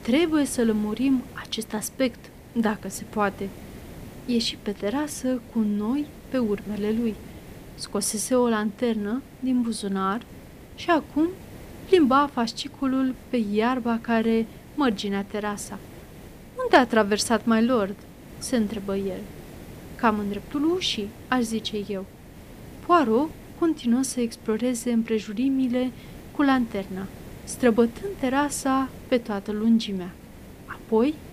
Trebuie să lămurim acest aspect, dacă se poate. Ieși pe terasă cu noi pe urmele lui. Scosese o lanternă din buzunar și acum plimba fasciculul pe iarba care mărginea terasa. Unde a traversat mai lord?" se întrebă el. Cam în dreptul ușii," aș zice eu. Poirot continuă să exploreze împrejurimile cu lanterna, străbătând terasa pe toată lungimea. Apoi,